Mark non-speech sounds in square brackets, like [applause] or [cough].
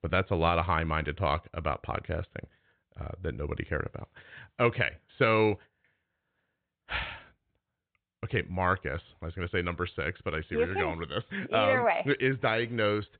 But that's a lot of high minded talk about podcasting uh, that nobody cared about. Okay, so [sighs] okay, Marcus, I was going to say number six, but I see you're where you're finished. going with this. Um, Either way, is diagnosed.